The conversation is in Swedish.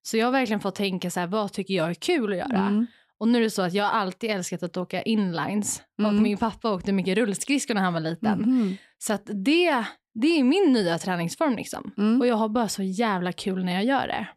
Så jag har verkligen fått tänka så här, vad tycker jag är kul att göra? Mm. Och nu är det så att jag har alltid älskat att åka inlines. Mm. Och att min pappa åkte mycket rullskridskor när han var liten. Mm. Så att det, det är min nya träningsform liksom. Mm. Och jag har bara så jävla kul cool när jag gör det.